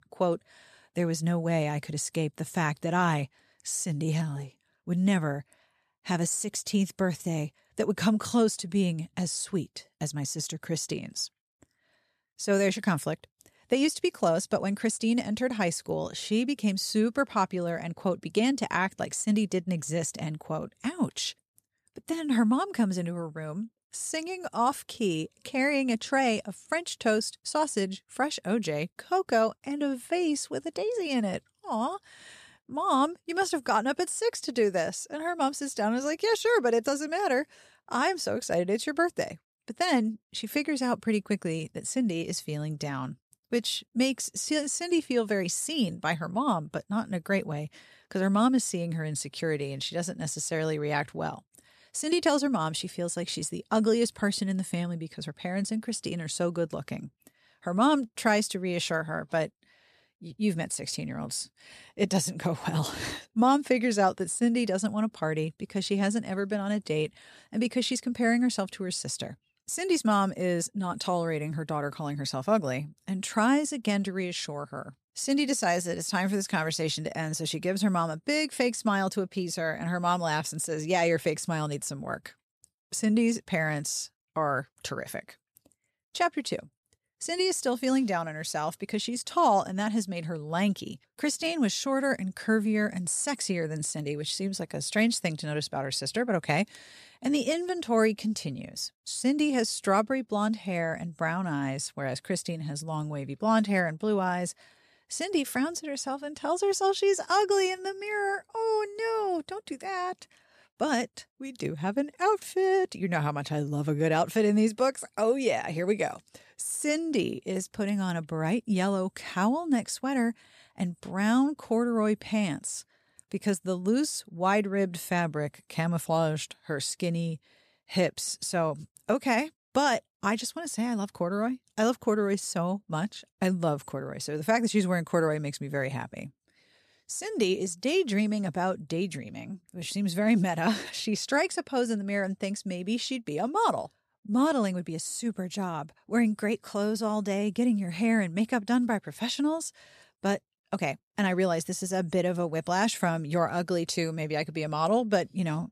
Quote, there was no way I could escape the fact that I, Cindy haley would never have a 16th birthday that would come close to being as sweet as my sister Christine's. So there's your conflict. They used to be close, but when Christine entered high school, she became super popular and, quote, began to act like Cindy didn't exist and, quote, ouch. But then her mom comes into her room. Singing off key, carrying a tray of French toast, sausage, fresh OJ, cocoa, and a vase with a daisy in it. Aw, mom, you must have gotten up at six to do this. And her mom sits down and is like, Yeah, sure, but it doesn't matter. I'm so excited it's your birthday. But then she figures out pretty quickly that Cindy is feeling down, which makes Cindy feel very seen by her mom, but not in a great way because her mom is seeing her insecurity and she doesn't necessarily react well. Cindy tells her mom she feels like she's the ugliest person in the family because her parents and Christine are so good looking. Her mom tries to reassure her, but you've met 16 year olds. It doesn't go well. Mom figures out that Cindy doesn't want to party because she hasn't ever been on a date and because she's comparing herself to her sister. Cindy's mom is not tolerating her daughter calling herself ugly and tries again to reassure her. Cindy decides that it's time for this conversation to end, so she gives her mom a big fake smile to appease her. And her mom laughs and says, Yeah, your fake smile needs some work. Cindy's parents are terrific. Chapter two Cindy is still feeling down on herself because she's tall, and that has made her lanky. Christine was shorter and curvier and sexier than Cindy, which seems like a strange thing to notice about her sister, but okay. And the inventory continues. Cindy has strawberry blonde hair and brown eyes, whereas Christine has long, wavy blonde hair and blue eyes. Cindy frowns at herself and tells herself she's ugly in the mirror. Oh no, don't do that. But we do have an outfit. You know how much I love a good outfit in these books? Oh yeah, here we go. Cindy is putting on a bright yellow cowl neck sweater and brown corduroy pants because the loose, wide ribbed fabric camouflaged her skinny hips. So, okay, but. I just want to say I love corduroy. I love corduroy so much. I love corduroy. So the fact that she's wearing corduroy makes me very happy. Cindy is daydreaming about daydreaming, which seems very meta. She strikes a pose in the mirror and thinks maybe she'd be a model. Modeling would be a super job, wearing great clothes all day, getting your hair and makeup done by professionals. But Okay. And I realize this is a bit of a whiplash from you're ugly to maybe I could be a model, but you know,